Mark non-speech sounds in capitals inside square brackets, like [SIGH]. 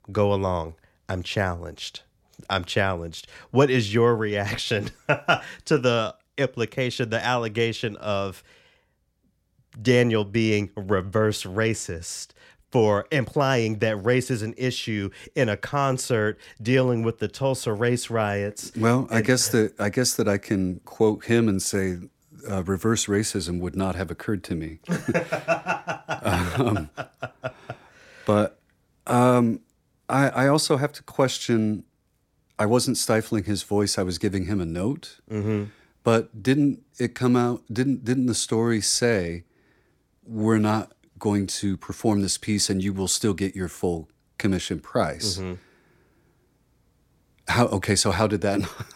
go along. I'm challenged. I'm challenged. What is your reaction [LAUGHS] to the implication, the allegation of Daniel being reverse racist for implying that race is an issue in a concert dealing with the Tulsa race riots. Well, and, I, guess that, I guess that I can quote him and say uh, reverse racism would not have occurred to me. [LAUGHS] [LAUGHS] [LAUGHS] um, but um, I, I also have to question I wasn't stifling his voice, I was giving him a note. Mm-hmm. But didn't it come out? Didn't, didn't the story say? We're not going to perform this piece, and you will still get your full commission price. Mm-hmm. How okay? So how did that?